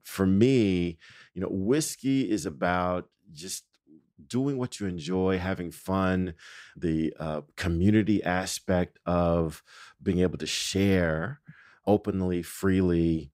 for me you know whiskey is about just doing what you enjoy having fun the uh, community aspect of being able to share openly freely